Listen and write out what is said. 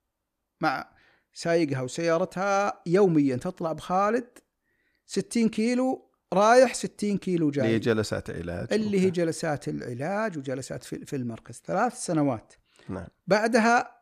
مع سايقها وسيارتها يوميا تطلع بخالد 60 كيلو رايح 60 كيلو جاي اللي هي جلسات علاج اللي وكا. هي جلسات العلاج وجلسات في المركز ثلاث سنوات نعم بعدها